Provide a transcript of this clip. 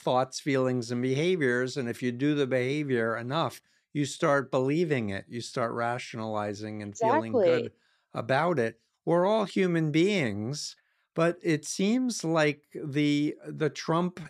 thoughts, feelings, and behaviors. And if you do the behavior enough. You start believing it. You start rationalizing and feeling exactly. good about it. We're all human beings, but it seems like the the Trump